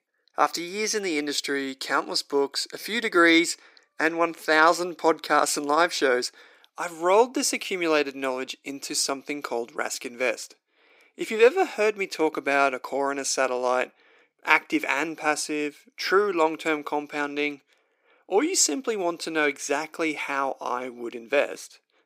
After years in the industry, countless books, a few degrees, and 1,000 podcasts and live shows, I've rolled this accumulated knowledge into something called Rask Invest. If you've ever heard me talk about a core and a satellite, active and passive, true long term compounding, or you simply want to know exactly how I would invest,